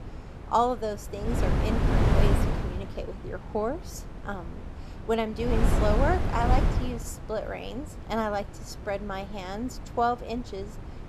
All of those things are incorrect ways to communicate with your horse. Um, when I'm doing slow work, I like to use split reins and I like to spread my hands 12 inches